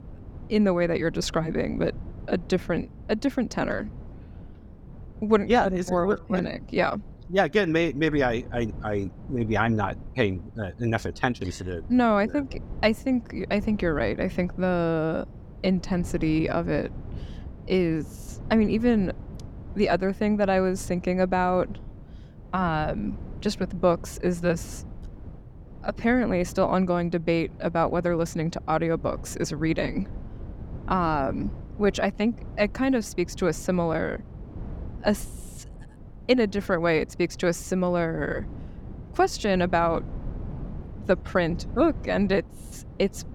in the way that you're describing, but a different, a different tenor. Wouldn't yeah, with would clinic, yeah, yeah. Again, may, maybe I, I, I, maybe I'm not paying uh, enough attention to the. No, I think, uh, I think, I think, I think you're right. I think the. Intensity of it is. I mean, even the other thing that I was thinking about, um, just with books, is this apparently still ongoing debate about whether listening to audiobooks is reading. Um, which I think it kind of speaks to a similar, a, in a different way, it speaks to a similar question about the print book and its its